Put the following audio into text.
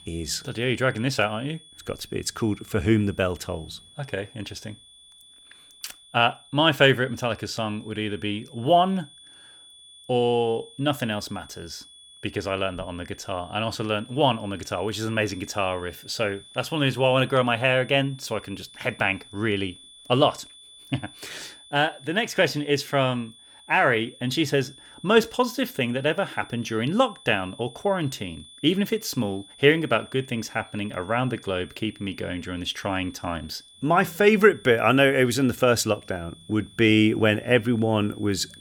is. God, you're dragging this out, aren't you? It's got to be. It's called For Whom the Bell Tolls. Okay, interesting. Uh, my favourite Metallica song would either be One or Nothing Else Matters. Because I learned that on the guitar, and also learned one on the guitar, which is an amazing guitar riff. So that's one of those why I want to grow my hair again, so I can just head headbang really a lot. uh, the next question is from Ari, and she says, "Most positive thing that ever happened during lockdown or quarantine, even if it's small, hearing about good things happening around the globe, keeping me going during these trying times." My favourite bit, I know it was in the first lockdown, would be when everyone was